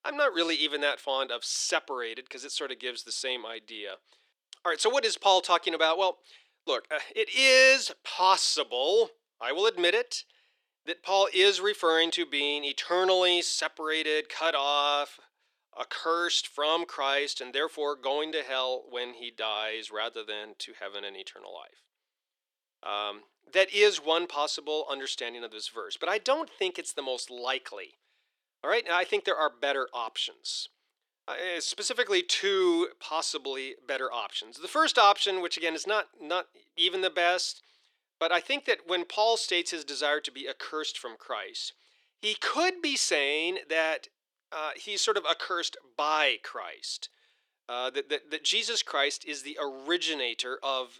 I'm not really even that fond of separated because it sort of gives the same idea. All right, so what is Paul talking about? Well, look, uh, it is possible, I will admit it that paul is referring to being eternally separated cut off accursed from christ and therefore going to hell when he dies rather than to heaven and eternal life um, that is one possible understanding of this verse but i don't think it's the most likely all right now i think there are better options specifically two possibly better options the first option which again is not not even the best but I think that when Paul states his desire to be accursed from Christ, he could be saying that uh, he's sort of accursed by Christ. Uh, that, that that Jesus Christ is the originator of